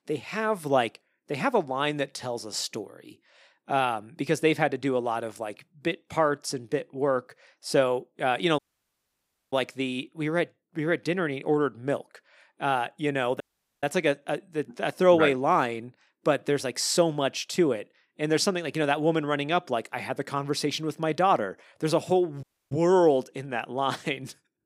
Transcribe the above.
They have like they have a line that tells a story, um, because they've had to do a lot of like bit parts and bit work. So uh, you know, like the we were at we were at dinner and he ordered milk. Uh, you know, that's like a a, a throwaway right. line, but there's like so much to it. And there's something like you know that woman running up. Like I had the conversation with my daughter. There's a whole world in that line.